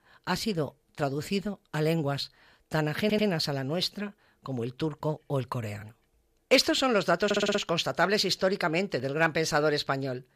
ha sido traducido a lenguas tan ajenas a la nuestra como el turco o el coreano. Estos son los datos constatables históricamente del gran pensador español,